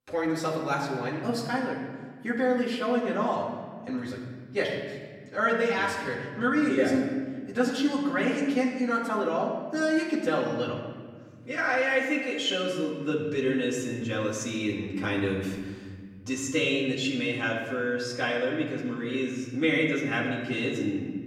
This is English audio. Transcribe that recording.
pouring themselves a glass of wine. Oh, Skyler, you're barely showing at all. And Marie's like, yes, yeah, she is." Or they mm. ask her, "Marie, yeah. isn't it? Doesn't she look great? Can't you not tell at all?" Eh, you could tell a little. Yeah, I, I think it shows the, the bitterness and jealousy and kind of disdain that she may have for Skylar because Marie is married, doesn't have any kids, and